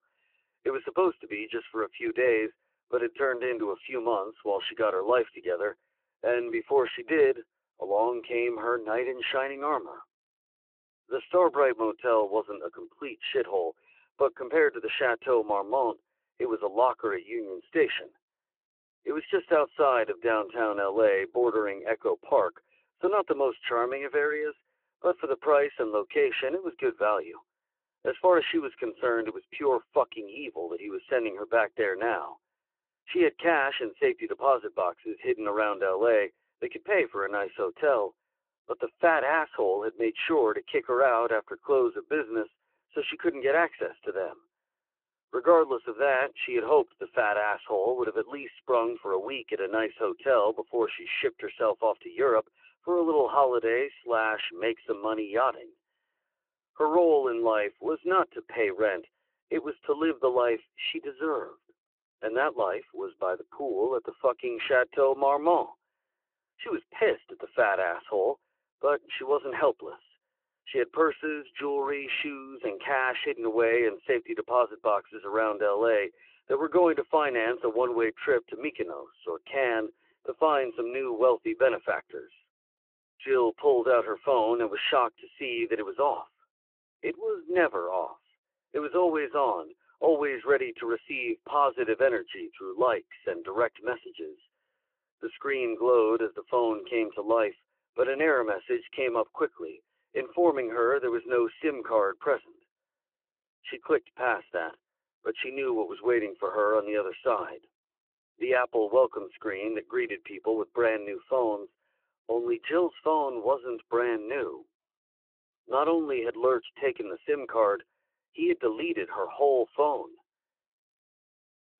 It was supposed to be just for a few days. But it turned into a few months while she got her life together, and before she did, along came her knight in shining armor. The Starbright Motel wasn't a complete shithole, but compared to the Chateau Marmont, it was a locker at Union Station. It was just outside of downtown LA, bordering Echo Park, so not the most charming of areas, but for the price and location, it was good value. As far as she was concerned, it was pure fucking evil that he was sending her back there now. She had cash and safety deposit boxes hidden around LA that could pay for a nice hotel, but the fat asshole had made sure to kick her out after close of business so she couldn't get access to them. Regardless of that, she had hoped the fat asshole would have at least sprung for a week at a nice hotel before she shipped herself off to Europe for a little holiday slash make some money yachting. Her role in life was not to pay rent, it was to live the life she deserved. And that life was by the pool at the fucking Chateau Marmont. She was pissed at the fat asshole, but she wasn't helpless. She had purses, jewelry, shoes, and cash hidden away in safety deposit boxes around LA that were going to finance a one way trip to Mykonos or Cannes to find some new wealthy benefactors. Jill pulled out her phone and was shocked to see that it was off. It was never off, it was always on. Always ready to receive positive energy through likes and direct messages. The screen glowed as the phone came to life, but an error message came up quickly, informing her there was no SIM card present. She clicked past that, but she knew what was waiting for her on the other side the Apple welcome screen that greeted people with brand new phones, only Jill's phone wasn't brand new. Not only had Lurch taken the SIM card, he had deleted her whole phone.